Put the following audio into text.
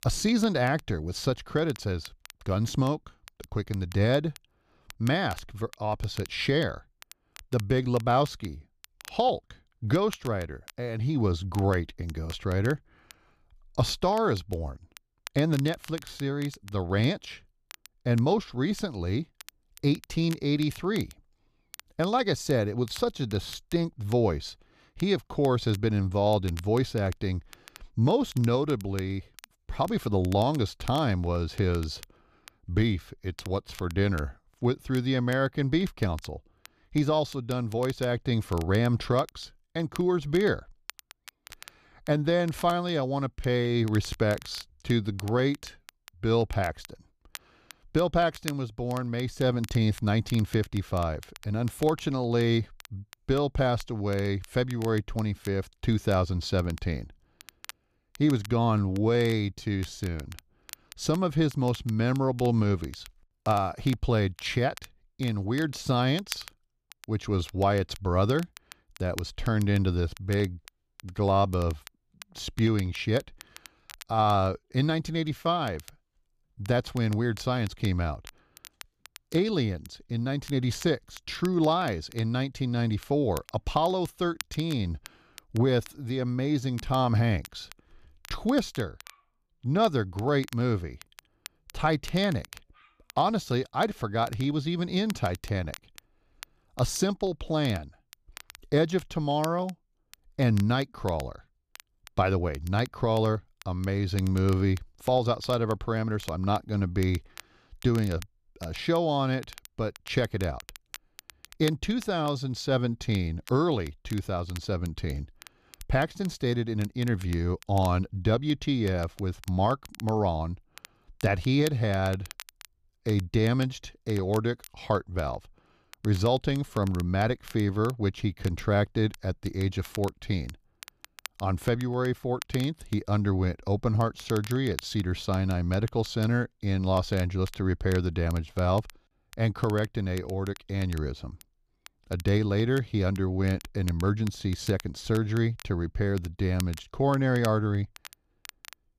a seasoned actor with such credits as gunsmoke the quick and the dead mask for opposite share the big lebowski hulk ghost rider and he was great in ghost rider a star is born and the netflix series the ranch and most recently 1883 and like I said, it was such a distinct voice. He, of course, has been involved in voice acting. Most notably, probably for the longest time, was his Beef, It's What's for Dinner, with, through the American Beef Council. He's also done voice acting for Ram Trucks and Coors Beer. And then finally, I want to pay respects to the great Bill Paxton. Bill Paxton was born May 17th, 1955. And unfortunately, Bill passed away February 25th, 2017. He was gone way too soon. Some of his most memorable movies. Uh, he played Chet in Weird Science, which was Wyatt's brother that was turned into this big glob of spewing shit uh, in 1985. That's when Weird Science came out. Aliens in 1986. True Lies in 1994. Apollo 13 with the amazing Tom Hanks. Twister. Another great movie. Titanic. Honestly, I'd forgot he was even in Titanic. A Simple Plan. Edge of Tomorrow and Nightcrawler. By the way, Nightcrawler amazing movie falls outside of our parameter so i'm not going to be doing a, a show on it but check it out. in two thousand and seventeen early two thousand and seventeen paxton stated in an interview on wtf with mark moran that he had had a damaged aortic heart valve resulting from rheumatic fever which he contracted at the age of fourteen. On February 14th, he underwent open heart surgery at Cedar Sinai Medical Center in Los Angeles to repair the damaged valve and correct an aortic aneurysm. A day later, he underwent an emergency second surgery to repair the damaged coronary artery.